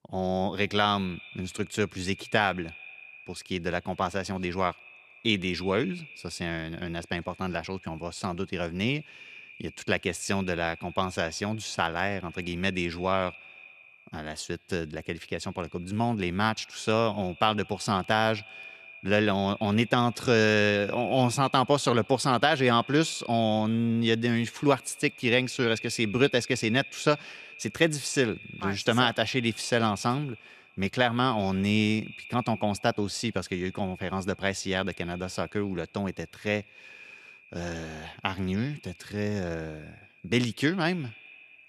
On réclame une structure plus équitable pour ce qui est de la compensation des joueurs et des joueuses. Ça, c'est un, un aspect important de la chose, puis on va sans doute y revenir. Il y a toute la question de la compensation, du salaire, entre guillemets, des joueurs à la suite de la qualification pour la Coupe du Monde, les matchs, tout ça. On parle de pourcentage. Là, on, on est entre, euh, on, on s'entend pas sur le pourcentage et en plus, il y a un flou artistique qui règne sur. Est-ce que c'est brut, est-ce que c'est net, tout ça. C'est très difficile de ouais, justement attacher des ficelles ensemble. Mais clairement, on est. Puis quand on constate aussi, parce qu'il y a eu une conférence de presse hier de Canada Soccer où le ton était très euh, hargneux, était très euh, belliqueux même.